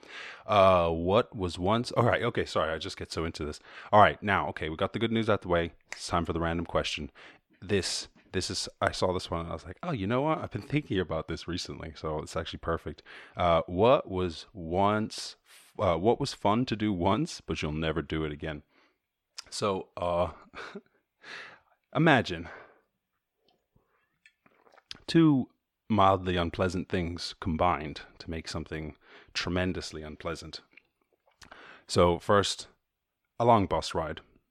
Uh, what was once. All right. Okay. Sorry. I just get so into this. All right. Now, okay. We got the good news out of the way. It's time for the random question. This, this is, I saw this one and I was like, oh, you know what? I've been thinking about this recently. So it's actually perfect. Uh, what was once. Uh, what was fun to do once, but you'll never do it again? So, uh, imagine two mildly unpleasant things combined to make something tremendously unpleasant. So, first, a long bus ride.